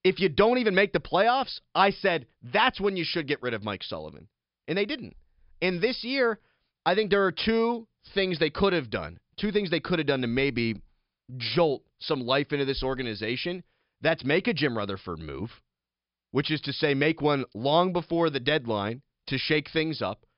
if you don't even make the playoffs, I said that's when you should get rid of Mike Sullivan. And they didn't. And this year, I think there are two things they could have done two things they could have done to maybe jolt some life into this organization. That's make a Jim Rutherford move, which is to say, make one long before the deadline to shake things up,